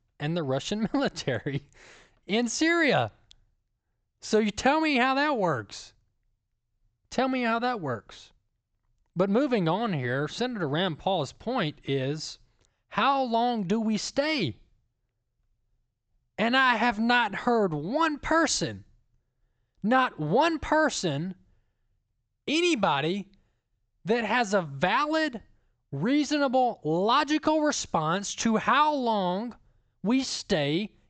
and the russian military In Syria. So you tell me how that works. Tell me how that works. But moving on here, Senator Rand Paul's point is how long do we stay? And I have not heard one person, not one person, anybody that has a valid, reasonable, logical response to how long we stay